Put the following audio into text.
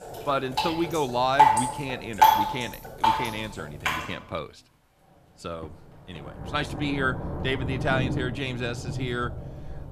but until we go live we can't enter we can't we can't answer anything we can't post so anyway it's nice to be here david the italian's here james s is here